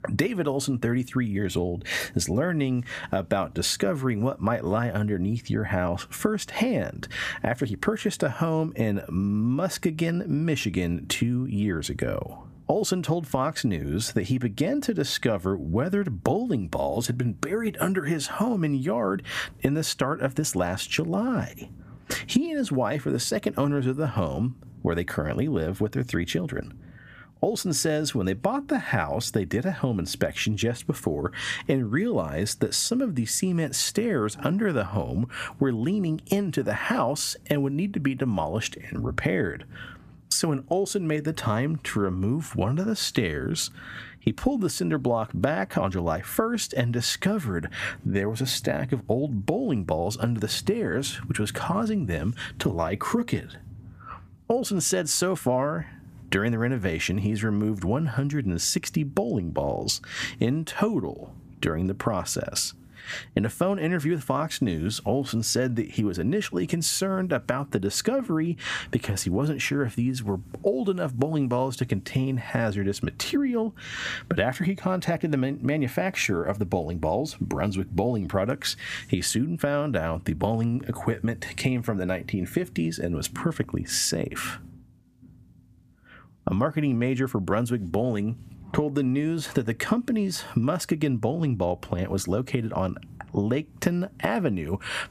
David Olson, 33 years old, is learning about discovering what might lie underneath your house firsthand after he purchased a home in Muskegon, Michigan, two years ago. Olson told Fox News that he began to discover weathered bowling balls had been buried under his home and yard in the start of this last July. He and his wife are the second owners of the home where they currently live with their three children. Olson says when they bought the house, they did a home inspection just before and realized that some of the cement stairs under the home were leaning into the house and would need to be demolished and repaired. So when Olson made the time to remove one of the stairs, he pulled the cinder block back on July 1st and discovered there was a stack of old bowling balls under the stairs, which was causing them to lie crooked. Olson said so far during the renovation he's removed 160 bowling balls in total during the process. In a phone interview with Fox News, Olson said that he was initially concerned about the discovery because he wasn't sure if these were old enough bowling balls to contain hazardous material. But after he contacted the manufacturer of the bowling balls, Brunswick Bowling Products, he soon found out the bowling equipment came from the 1950s and was perfectly safe. A marketing major for Brunswick Bowling told the news that the company's Muskegon bowling ball plant was located on Laketon Avenue